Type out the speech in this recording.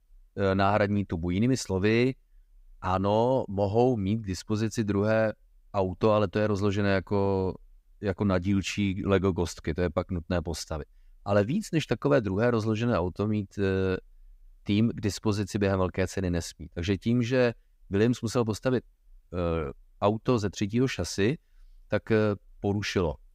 náhradní tubu. Jinými slovy, ano, mohou mít k dispozici druhé auto, ale to je rozložené jako, jako na dílčí Lego kostky, to je pak nutné postavit. Ale víc než takové druhé rozložené auto mít tým k dispozici během velké ceny nesmí. Takže tím, že Williams musel postavit auto ze třetího šasy, tak porušilo